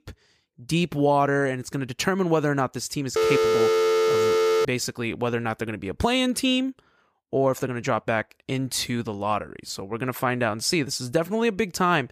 deep water and it's going to determine whether or not this team is capable of basically whether or not they're going to be a playing team or if they're going to drop back into the lottery so we're going to find out and see this is definitely a big time